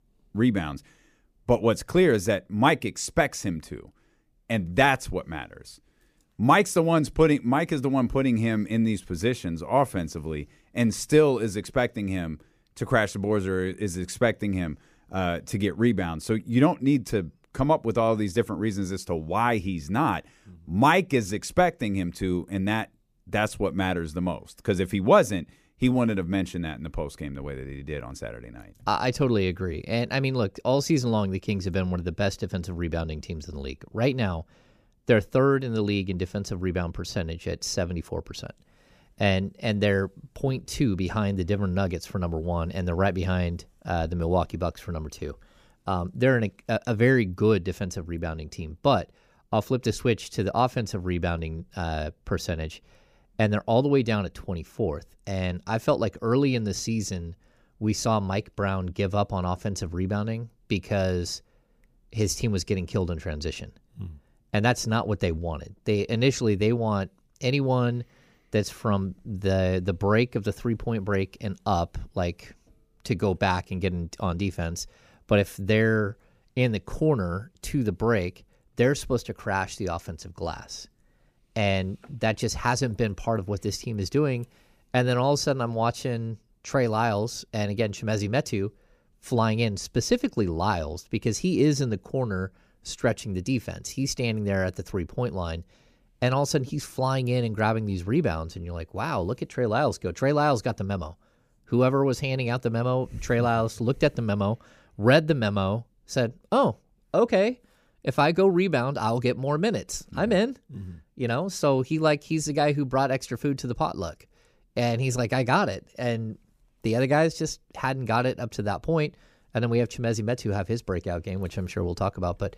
rebounds. But what's clear is that Mike expects him to, and that's what matters. Mike's the ones putting. Mike is the one putting him in these positions offensively, and still is expecting him to crash the boards or is expecting him uh, to get rebounds. So you don't need to. Come up with all these different reasons as to why he's not. Mike is expecting him to, and that that's what matters the most. Because if he wasn't, he wouldn't have mentioned that in the postgame the way that he did on Saturday night. I, I totally agree. And I mean, look, all season long, the Kings have been one of the best defensive rebounding teams in the league. Right now, they're third in the league in defensive rebound percentage at 74%. And and they're point 0.2 behind the Denver Nuggets for number one, and they're right behind uh, the Milwaukee Bucks for number two. Um, they're in a, a very good defensive rebounding team, but I'll flip the switch to the offensive rebounding uh, percentage, and they're all the way down at 24th. And I felt like early in the season, we saw Mike Brown give up on offensive rebounding because his team was getting killed in transition, mm. and that's not what they wanted. They initially they want anyone that's from the the break of the three point break and up, like, to go back and get in, on defense. But if they're in the corner to the break, they're supposed to crash the offensive glass. And that just hasn't been part of what this team is doing. And then all of a sudden, I'm watching Trey Lyles and again, Shemezi Metu flying in, specifically Lyles, because he is in the corner stretching the defense. He's standing there at the three point line. And all of a sudden, he's flying in and grabbing these rebounds. And you're like, wow, look at Trey Lyles go. Trey Lyles got the memo. Whoever was handing out the memo, Trey Lyles looked at the memo. Read the memo, said, Oh, okay. If I go rebound, I'll get more minutes. Yeah. I'm in. Mm-hmm. You know? So he like he's the guy who brought extra food to the potluck. And he's like, I got it. And the other guys just hadn't got it up to that point. And then we have Chimezi Metu have his breakout game, which I'm sure we'll talk about. But